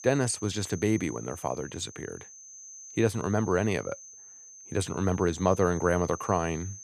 Dennis was just a baby when their father disappeared. He doesn't remember any of it. He doesn't remember his mother and grandmother crying.